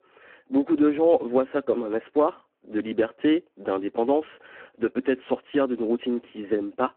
Beaucoup de gens voient ça comme un espoir de liberté, d'indépendance, de peut-être sortir d'une routine qu'ils aiment pas